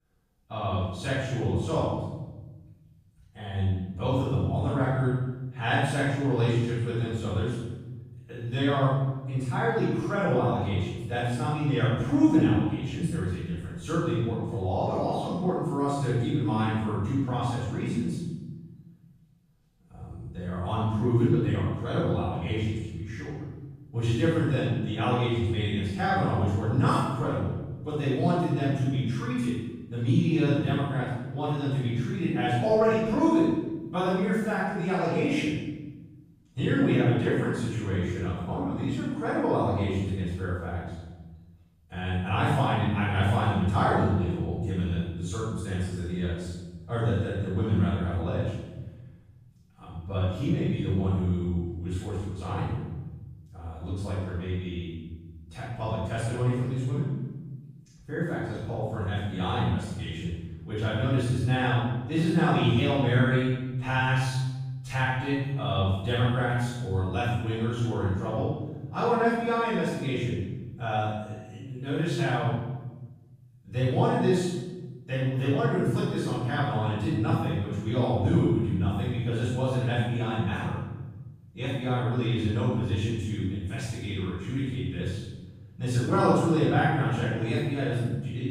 of sexual assault, and both of them on the record. Had sexual relationships with him. So there's, they are entirely credible allegations. That does not mean they are proven allegations. There is a difference, certainly important for law, but also important for us to keep in mind for due process reasons. Um, they are unproven, but they are credible allegations, to be sure, which is different than the allegations made against Kavanaugh, which were not credible, but they wanted them to be treated. The media, the Democrats wanted them to be treated as already proven. By the mere fact of the allegation, here we have a different situation of, oh no, these are credible allegations against Fairfax and, and I find it I mean I find them entirely believable, given the, the circumstances that he has or that, that the women rather have alleged, um, but he may be the one who was forced to resign here. It uh, looks like there may be te- public testimony from these women. Fairfax has called for an FBI investigation, which I've noticed is now this is now the Hail Mary pass tactic of democrats or left-wingers who are in trouble i want an fbi investigation uh, notice how they wanted this they, they wanted to inflict this on kavanaugh and it did nothing which we all knew it would do nothing because this wasn't an fbi matter the fbi really is in no position to investigate or adjudicate this and they said, well, it's really a background check. Well, the FBI doesn't, do it.